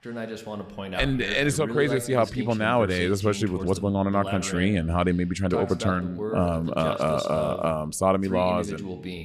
and and it's so crazy to see how people nowadays especially with what's going on in our country and how they may be trying to overturn um uh, uh, uh um sodomy laws and